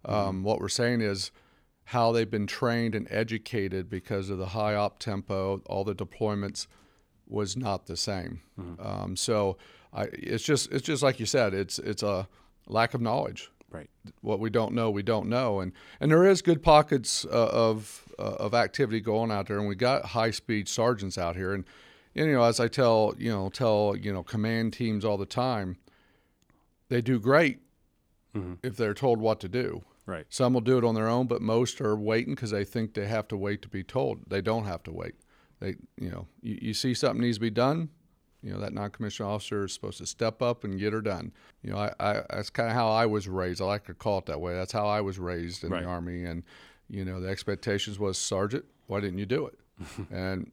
Mm-hmm. Um, what we're saying is how they've been trained and educated because of the high op tempo, all the deployments was not the same. Mm-hmm. Um, so, I it's just it's just like you said, it's it's a lack of knowledge. Right. What we don't know, we don't know, and and there is good pockets uh, of uh, of activity going out there, and we got high speed sergeants out here, and. You anyway, know, as I tell you know, tell you know, command teams all the time. They do great mm-hmm. if they're told what to do. Right. Some will do it on their own, but most are waiting because they think they have to wait to be told. They don't have to wait. They, you know, you, you see something needs to be done. You know that noncommissioned officer is supposed to step up and get her done. You know, I, I that's kind of how I was raised. I like to call it that way. That's how I was raised in right. the army. And you know, the expectations was sergeant. Why didn't you do it? and